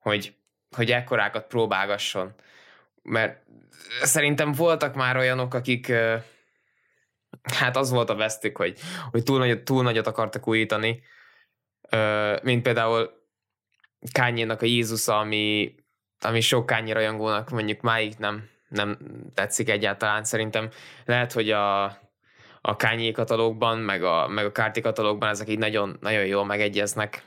hogy hogy ekkorákat próbálgasson. Mert szerintem voltak már olyanok, akik hát az volt a vesztük, hogy, hogy túl, nagyot, túl nagyot akartak újítani, mint például kanye a Jézus, ami, ami sok rajongónak mondjuk máig nem, nem tetszik egyáltalán. Szerintem lehet, hogy a a katalógban, meg a, meg a Kárti katalógban, ezek így nagyon, nagyon jól megegyeznek,